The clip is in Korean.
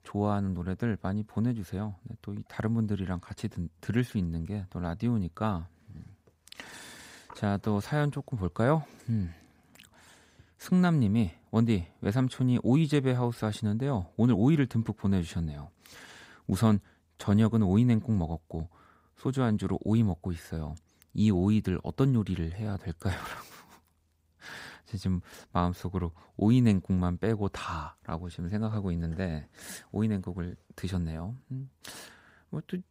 좋아하는 노래들 많이 보내주세요. 또 다른 분들이랑 같이 듣, 들을 수 있는 게또 라디오니까 자또 사연 조금 볼까요? 음. 승남님이, 원디, 외삼촌이 오이 재배하우스 하시는데요. 오늘 오이를 듬뿍 보내주셨네요. 우선, 저녁은 오이냉국 먹었고, 소주 안주로 오이 먹고 있어요. 이 오이들 어떤 요리를 해야 될까요? 라고. 지금 마음속으로 오이냉국만 빼고 다라고 지금 생각하고 있는데, 오이냉국을 드셨네요. 뭐